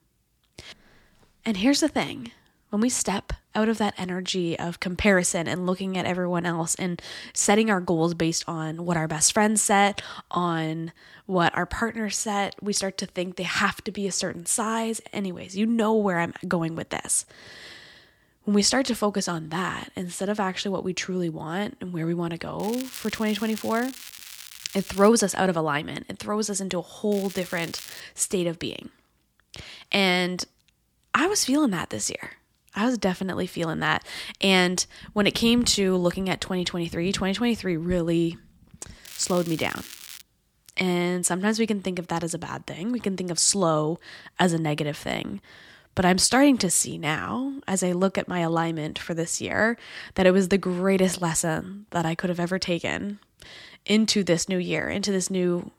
And here's the thing when we step out of that energy of comparison and looking at everyone else and setting our goals based on what our best friends set, on what our partners set, we start to think they have to be a certain size. Anyways, you know where I'm going with this. When we start to focus on that instead of actually what we truly want and where we want to go for 2024. It throws us out of alignment. It throws us into a whole different state of being. And I was feeling that this year. I was definitely feeling that. And when it came to looking at 2023, 2023 really slowed me down. And sometimes we can think of that as a bad thing. We can think of slow as a negative thing. But I'm starting to see now, as I look at my alignment for this year, that it was the greatest lesson that I could have ever taken. Into this new year, into this new